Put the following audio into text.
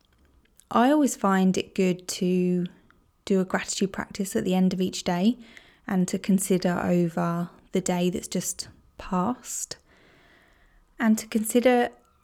I always find it good to do a gratitude practice at the end of each day and to consider over the day that's just passed and to consider